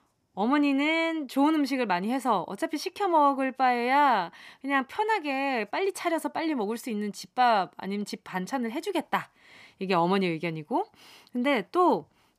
어머니는 좋은 음식을 많이 해서 어차피 시켜 먹을 바에야 그냥 편하게 빨리 차려서 빨리 먹을 수 있는 집밥 아니면 집 반찬을 해 주겠다. 이게 어머니 의견이고. 근데 또